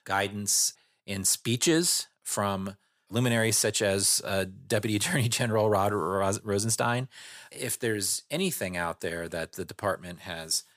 guidance in speeches from luminaries such as uh, Deputy Attorney General Rod Rosenstein. If there's anything out there that the department has